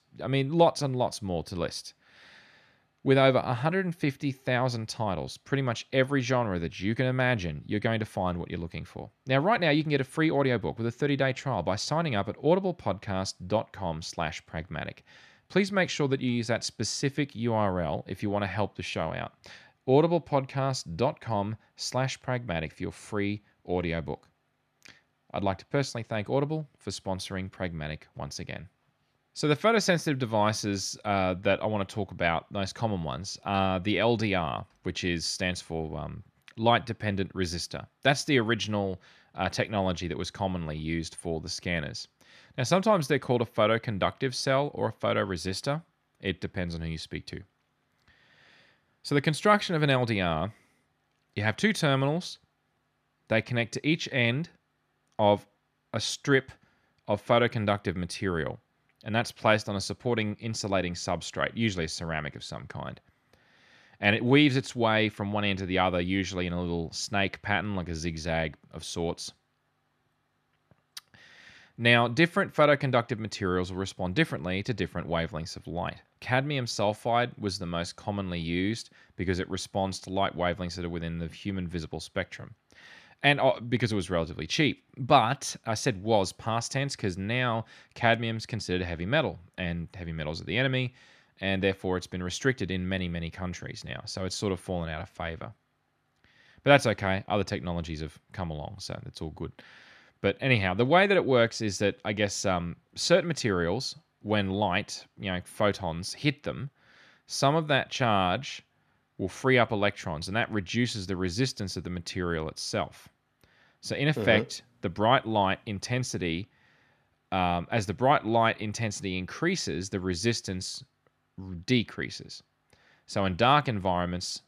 I mean, lots and lots more to list. With over 150,000 titles, pretty much every genre that you can imagine, you're going to find what you're looking for. Now, right now, you can get a free audiobook with a 30-day trial by signing up at audiblepodcast.com/pragmatic. Please make sure that you use that specific URL if you want to help the show out. AudiblePodcast.com/pragmatic for your free audiobook. I'd like to personally thank Audible for sponsoring Pragmatic once again. So the photosensitive devices uh, that I want to talk about, most common ones, are the LDR, which is, stands for um, light dependent resistor. That's the original uh, technology that was commonly used for the scanners. Now, sometimes they're called a photoconductive cell or a photoresistor. It depends on who you speak to. So, the construction of an LDR, you have two terminals. They connect to each end of a strip of photoconductive material. And that's placed on a supporting insulating substrate, usually a ceramic of some kind. And it weaves its way from one end to the other, usually in a little snake pattern, like a zigzag of sorts. Now, different photoconductive materials will respond differently to different wavelengths of light. Cadmium sulfide was the most commonly used because it responds to light wavelengths that are within the human visible spectrum. And oh, because it was relatively cheap. But I said was past tense because now cadmium is considered a heavy metal. And heavy metals are the enemy. And therefore, it's been restricted in many, many countries now. So it's sort of fallen out of favor. But that's okay. Other technologies have come along. So it's all good. But anyhow, the way that it works is that I guess um, certain materials, when light, you know, photons hit them, some of that charge will free up electrons and that reduces the resistance of the material itself. So, in effect, mm-hmm. the bright light intensity, um, as the bright light intensity increases, the resistance decreases. So, in dark environments,